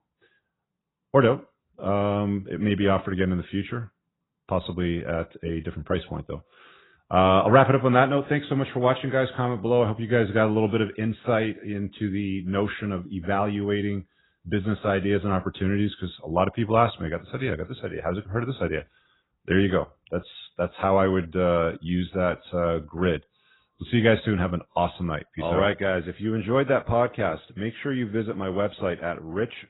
or don't. Um, it may be offered again in the future, possibly at a different price point though. Uh, I'll wrap it up on that note. Thanks so much for watching guys. Comment below. I hope you guys got a little bit of insight into the notion of evaluating business ideas and opportunities. Because a lot of people ask me, I got this idea, I got this idea. How does it compare to this idea? There you go. That's that's how I would uh, use that uh, grid. We'll see you guys soon. Have an awesome night. Peace. All out. All right, guys. If you enjoyed that podcast, make sure you visit my website at